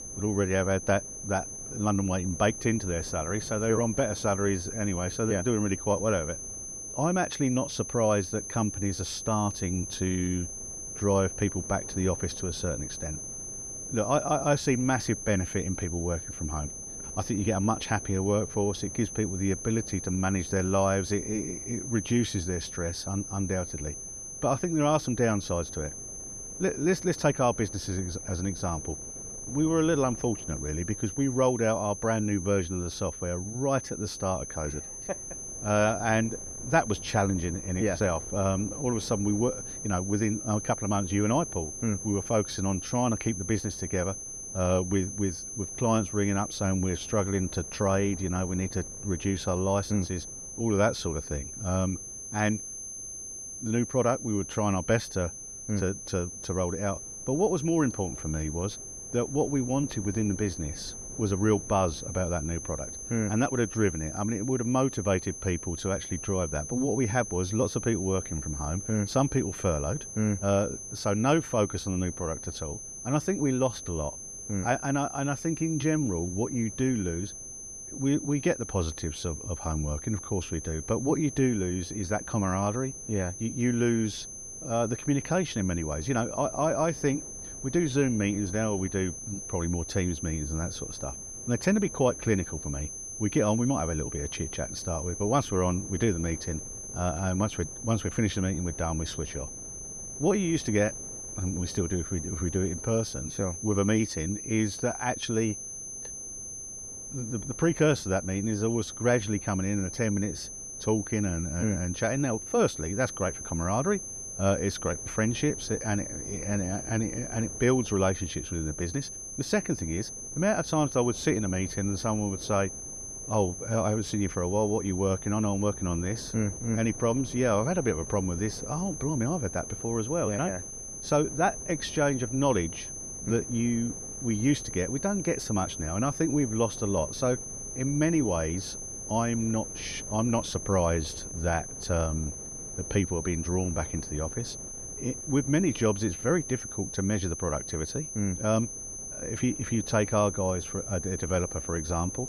would already have had that that London weight baked into their salary, so they were on better salaries anyway. So they're yeah. doing really quite well of it. I'm actually not surprised that companies are starting to drive people back to the office to a certain extent. Look, I, I, I see massive benefit in people working from home. I think you get a much happier workforce. It gives people the ability to manage their lives. It it, it reduces their stress, un, undoubtedly. But I think there are some downsides to it. Let, let's let's take our businesses as, as an example. We were a little unfortunate, really, because we rolled out our brand new version of the software right at the start of COVID, uh, and that was challenging in itself. Yeah. Um, all of a sudden, we were you know within a couple of months, you and I, Paul, mm. we were focusing on trying to keep the business together. Uh, with with with clients ringing up saying we're struggling to trade, you know we need to reduce our licenses, mm. all of that sort of thing. Um, and the new product, we were trying our best to, mm. to to to roll it out. But what was more important for me was that what we wanted within the business was a real buzz about that new product, mm. and that would have driven it. I mean, it would have motivated people to actually drive that. But what we had was lots of people working from home, mm. some people furloughed, mm. uh, so no focus on the new product at all. And I think we lost a lot. Mm. I, and I and I think in general what you do lose, we we get the positives of, of homework, and of course we do. But what you do lose is that camaraderie. Yeah, you, you lose uh, the communication in many ways. You know, I, I, I think we do Zoom meetings now, or we do probably more Teams meetings and that sort of stuff. And they tend to be quite clinical for me. We get on. We might have a little bit of chit chat to start with, but once we're on, we do the meeting. Uh, and once we once we finish the meeting, we're done. We switch off. What you used to get. And we still do if we if we do it in person sure. with a meeting is that actually the, the, the precursor of that meeting is always gradually coming in and a ten minutes talking and, and, mm. and chatting. Now, firstly, that's great for camaraderie. Uh, it's great for friendships and it, it, and it, and it, and, it, and it builds relationships within the business. The second thing is the amount of times I would sit in a meeting and someone would say, "Oh, I haven't seen you for a while. What are you working on? Oh, I'm working on this. Mm, Any mm. problems? Yeah, I've had a bit of a problem with this. Oh, blame me. I've had that before as well. You yeah." Know? So that exchange of knowledge that you we used to get, we don't get so much now, and I think we've lost a lot. So in many ways, I'm not sh- I'm not surprised that um, that people are being drawn back into the office. It, with many jobs, it's very difficult to measure the productivity. Mm. Um, if, you, if you take our guys for a, a developer, for example,